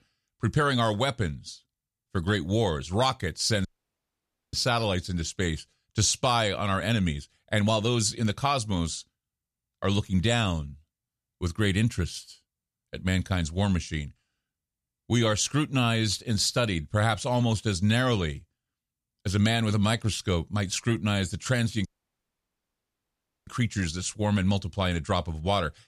preparing our weapons for great wars. Rockets send satellites into space to spy on our enemies and while those in the cosmos are looking down with great interest at mankind's war machine we are scrutinized and studied perhaps almost as narrowly as a man with a microscope might scrutinize the transient creatures that swarm and multiply in a drop of water